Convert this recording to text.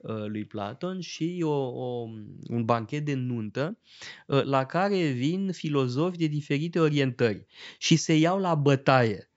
lui Platon, și o, o, un banchet de nuntă, uh, la care vin filozofi de diferite orientări și se iau la bătaie.